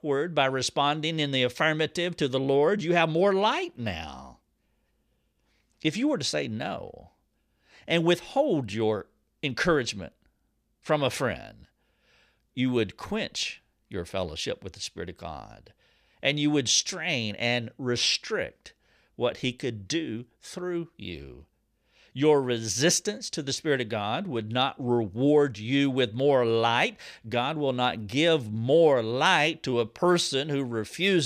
by responding in the affirmative to the Lord, you have more light now. If you were to say no and withhold your encouragement from a friend, you would quench your fellowship with the Spirit of God, and you would strain and restrict what He could do through you. Your resistance to the Spirit of God would not reward you with more light. God will not give more light to a person who